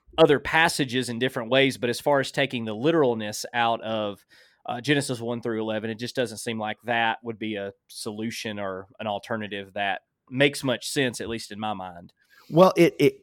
other passages in different ways, but as far as taking the literalness out of uh, Genesis 1 through 11, it just doesn't seem like that would be a solution or an alternative that makes much sense, at least in my mind. Well, it, it